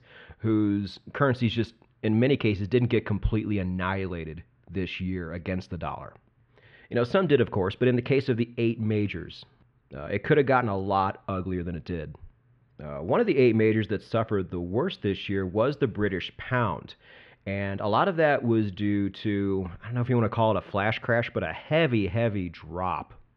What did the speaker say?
whose currencies just, in many cases, didn't get completely annihilated this year against the dollar. You know, some did, of course, but in the case of the eight majors, Uh, It could have gotten a lot uglier than it did. Uh, One of the eight majors that suffered the worst this year was the British pound. And a lot of that was due to, I don't know if you want to call it a flash crash, but a heavy, heavy drop